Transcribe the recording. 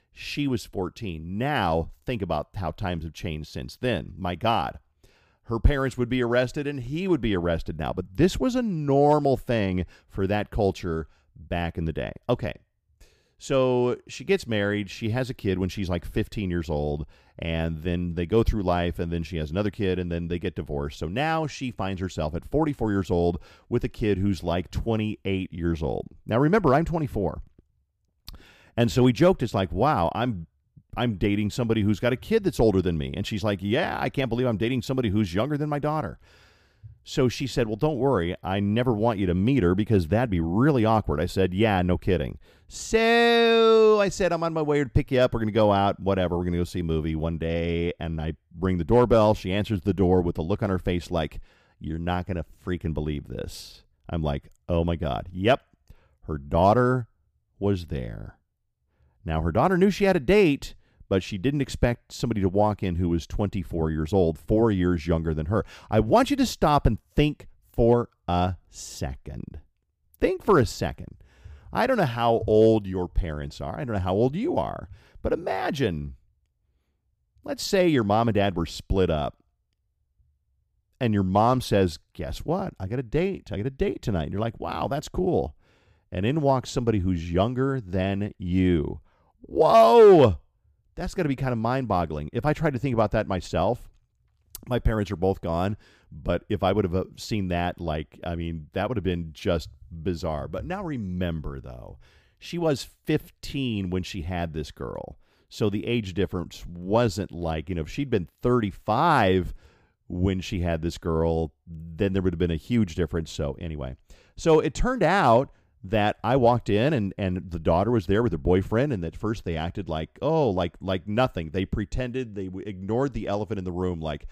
she was 14. Now, think about how times have changed since then. My God, her parents would be arrested and he would be arrested now, but this was a normal thing for that culture back in the day. Okay so she gets married she has a kid when she's like 15 years old and then they go through life and then she has another kid and then they get divorced so now she finds herself at 44 years old with a kid who's like 28 years old now remember i'm 24 and so we joked it's like wow i'm i'm dating somebody who's got a kid that's older than me and she's like yeah i can't believe i'm dating somebody who's younger than my daughter so she said, Well, don't worry. I never want you to meet her because that'd be really awkward. I said, Yeah, no kidding. So I said, I'm on my way to pick you up. We're going to go out, whatever. We're going to go see a movie one day. And I ring the doorbell. She answers the door with a look on her face like, You're not going to freaking believe this. I'm like, Oh my God. Yep. Her daughter was there. Now, her daughter knew she had a date but she didn't expect somebody to walk in who was 24 years old four years younger than her i want you to stop and think for a second think for a second i don't know how old your parents are i don't know how old you are but imagine let's say your mom and dad were split up and your mom says guess what i got a date i got a date tonight and you're like wow that's cool and in walks somebody who's younger than you whoa That's got to be kind of mind boggling. If I tried to think about that myself, my parents are both gone, but if I would have seen that, like, I mean, that would have been just bizarre. But now remember, though, she was 15 when she had this girl. So the age difference wasn't like, you know, if she'd been 35 when she had this girl, then there would have been a huge difference. So anyway, so it turned out that i walked in and, and the daughter was there with her boyfriend and at first they acted like oh like like nothing they pretended they ignored the elephant in the room like